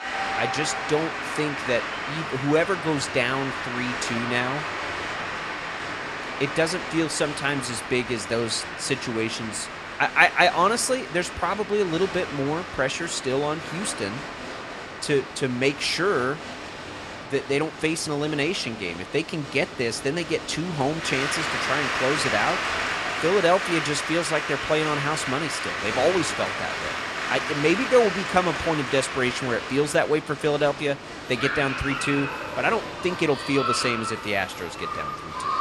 i just don't think that even, whoever goes down three two now it doesn't feel sometimes as big as those situations i, I, I honestly there's probably a little bit more pressure still on houston to to make sure that they don't face an elimination game if they can get this then they get two home chances to try and close it out philadelphia just feels like they're playing on house money still they've always felt that way I, maybe there will become a point of desperation where it feels that way for philadelphia they get down 3-2 but i don't think it'll feel the same as if the astros get down